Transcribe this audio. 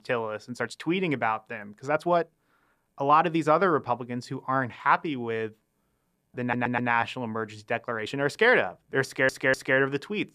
Tillis and starts tweeting about them because that's what a lot of these other Republicans who aren't happy with the national emergency declaration are scared of. They're scared of the